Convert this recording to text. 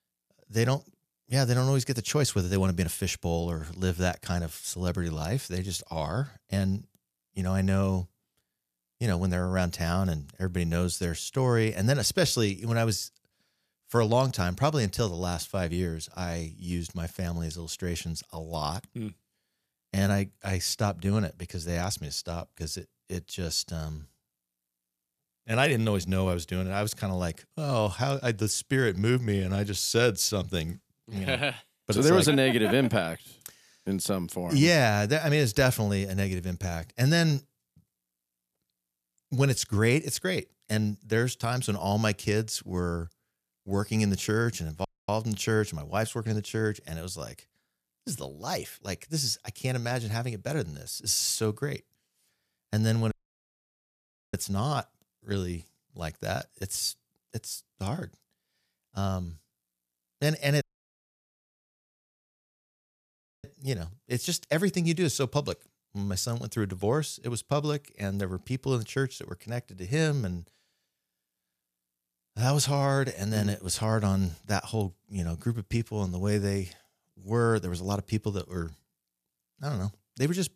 they don't yeah they don't always get the choice whether they want to be in a fishbowl or live that kind of celebrity life they just are and you know i know you know when they're around town and everybody knows their story and then especially when i was for a long time probably until the last five years i used my family's illustrations a lot mm. and i i stopped doing it because they asked me to stop because it it just um and I didn't always know I was doing it. I was kind of like, oh, how I, the spirit moved me and I just said something. You know? but so there like, was a negative impact in some form. Yeah, that, I mean, it's definitely a negative impact. And then when it's great, it's great. And there's times when all my kids were working in the church and involved in the church, and my wife's working in the church, and it was like, This is the life. Like, this is I can't imagine having it better than this. This is so great. And then when it's not really like that it's it's hard um and and it you know it's just everything you do is so public when my son went through a divorce it was public and there were people in the church that were connected to him and that was hard and then it was hard on that whole you know group of people and the way they were there was a lot of people that were i don't know they were just